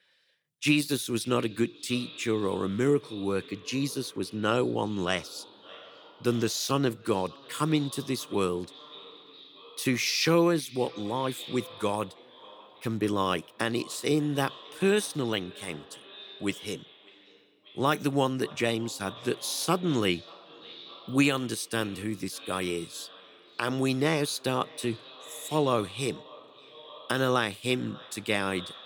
jesus was not a good teacher or a miracle worker jesus was no one less than the son of god come into this world to show us what life with god can be like, and it's in that personal encounter with him, like the one that James had, that suddenly we understand who this guy is, and we now start to follow him and allow him to guide